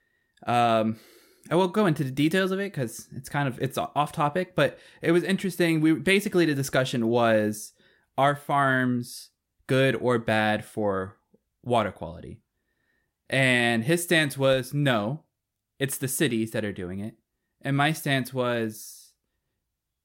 Um, I won't go into the details of it because it's kind of it's off topic, but it was interesting. We basically the discussion was: are farms good or bad for water quality? And his stance was no, it's the cities that are doing it. And my stance was